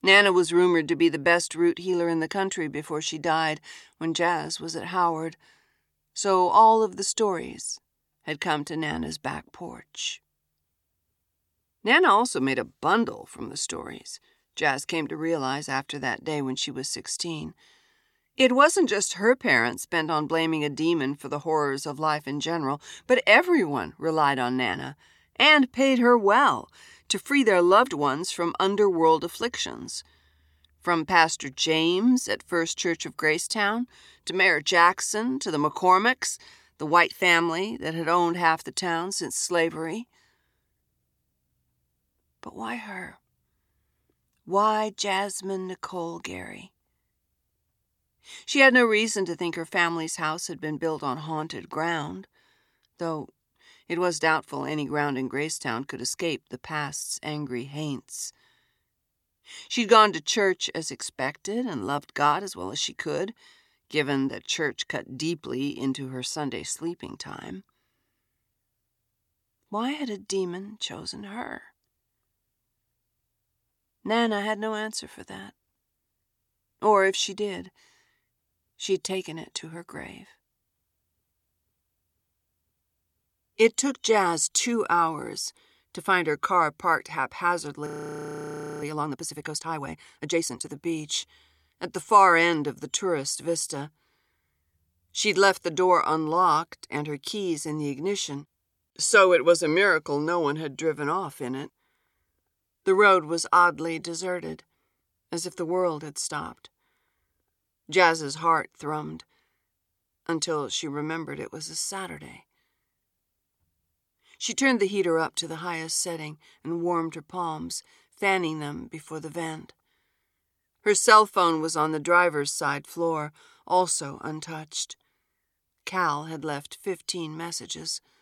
Nana was rumored to be the best root healer in the country before she died when Jazz was at Howard. So all of the stories had come to Nana's back porch. Nana also made a bundle from the stories, Jazz came to realize after that day when she was 16. It wasn't just her parents bent on blaming a demon for the horrors of life in general, but everyone relied on Nana and paid her well to free their loved ones from underworld afflictions from pastor james at first church of gracetown to mayor jackson to the mccormicks the white family that had owned half the town since slavery. but why her why jasmine nicole gary she had no reason to think her family's house had been built on haunted ground though. It was doubtful any ground in Gracetown could escape the past's angry haints. She'd gone to church as expected and loved God as well as she could, given that church cut deeply into her Sunday sleeping time. Why had a demon chosen her? Nana had no answer for that. Or if she did, she'd taken it to her grave. It took Jazz two hours to find her car parked haphazardly along the Pacific Coast Highway adjacent to the beach, at the far end of the tourist vista. She'd left the door unlocked and her keys in the ignition, so it was a miracle no one had driven off in it. The road was oddly deserted, as if the world had stopped. Jazz's heart thrummed until she remembered it was a Saturday. She turned the heater up to the highest setting and warmed her palms, fanning them before the vent. Her cell phone was on the driver's side floor, also untouched. Cal had left fifteen messages,